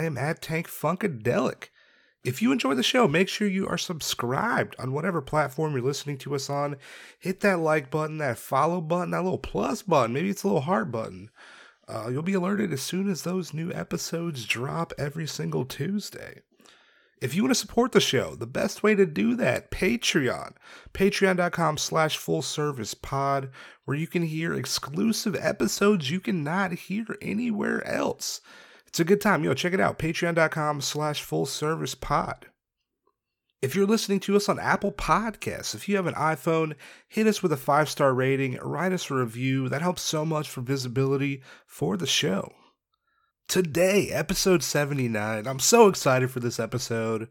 I am at Tank Funkadelic. If you enjoy the show, make sure you are subscribed on whatever platform you're listening to us on. Hit that like button, that follow button, that little plus button, maybe it's a little heart button. Uh, you'll be alerted as soon as those new episodes drop every single Tuesday. If you want to support the show, the best way to do that, Patreon. Patreon.com slash full pod, where you can hear exclusive episodes you cannot hear anywhere else. It's a good time. Yo, check it out. Patreon.com slash full pod. If you're listening to us on Apple Podcasts, if you have an iPhone, hit us with a five star rating, write us a review. That helps so much for visibility for the show. Today, episode seventy nine. I'm so excited for this episode.